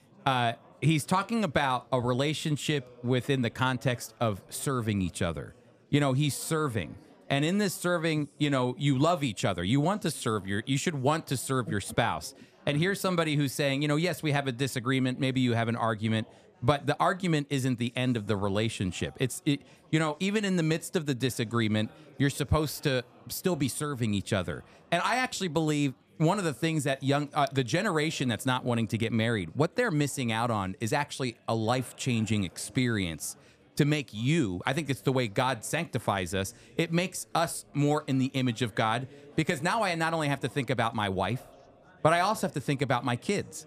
uh, he's talking about a relationship within the context of serving each other you know he's serving and in this serving you know you love each other you want to serve your you should want to serve your spouse and here's somebody who's saying you know yes we have a disagreement maybe you have an argument but the argument isn't the end of the relationship. It's, it, you know, even in the midst of the disagreement, you're supposed to still be serving each other. And I actually believe one of the things that young, uh, the generation that's not wanting to get married, what they're missing out on is actually a life changing experience to make you, I think it's the way God sanctifies us, it makes us more in the image of God. Because now I not only have to think about my wife, but I also have to think about my kids.